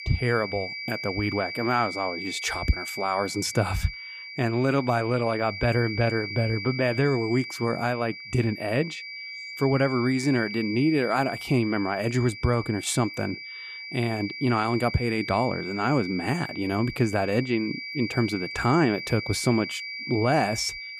terrible at the weed whacking. I was always just chopping her flowers and stuff and little by little i got better and better and better but man there were weeks where i like didn't edge for whatever reason or didn't need it or i, I can't even remember my edger was broken or something and you know i only got paid $8 and i was mad you know because that edging in terms of the time it took was so much less